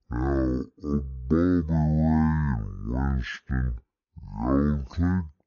Now, uh, Bobby Ray and Winston, y'all take